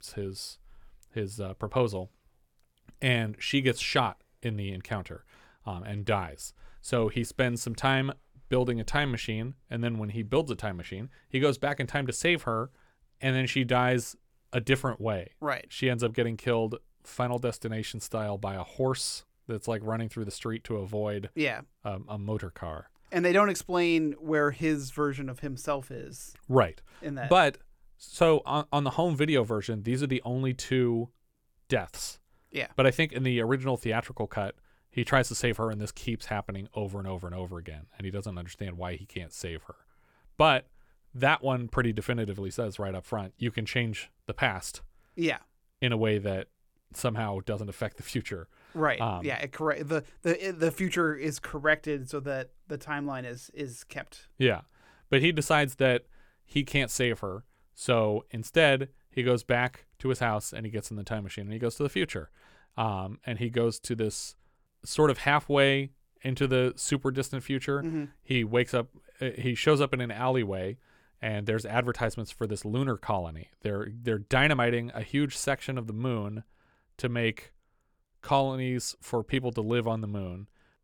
his, his uh, proposal. And she gets shot in the encounter um, and dies. So he spends some time building a time machine, and then when he builds a time machine, he goes back in time to save her, and then she dies a different way. Right. She ends up getting killed, Final Destination style, by a horse that's like running through the street to avoid yeah um, a motor car. And they don't explain where his version of himself is. Right. In that. But so on, on the home video version, these are the only two deaths. Yeah. But I think in the original theatrical cut. He tries to save her, and this keeps happening over and over and over again. And he doesn't understand why he can't save her. But that one pretty definitively says right up front: you can change the past, yeah, in a way that somehow doesn't affect the future, right? Um, yeah, correct the the the future is corrected so that the timeline is is kept. Yeah, but he decides that he can't save her, so instead he goes back to his house and he gets in the time machine and he goes to the future, um, and he goes to this sort of halfway into the super distant future mm-hmm. he wakes up he shows up in an alleyway and there's advertisements for this lunar colony they're they're dynamiting a huge section of the moon to make colonies for people to live on the moon